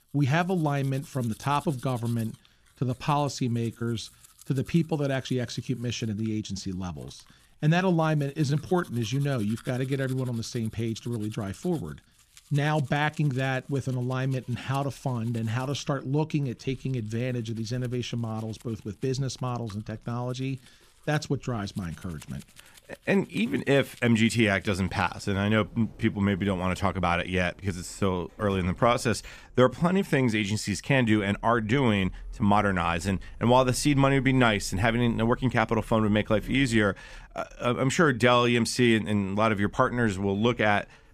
We have alignment from the top of government to the policymakers to the people that actually execute mission at the agency levels. And that alignment is important, as you know, you've got to get everyone on the same page to really drive forward. Now backing that with an alignment and how to fund and how to start looking at taking advantage of these innovation models, both with business models and technology, that's what drives my encouragement. And even if MGT Act doesn't pass, and I know people maybe don't want to talk about it yet because it's so early in the process, there are plenty of things agencies can do and are doing to modernize. And and while the seed money would be nice and having a working capital fund would make life easier, uh, I'm sure Dell, EMC and, and a lot of your partners will look at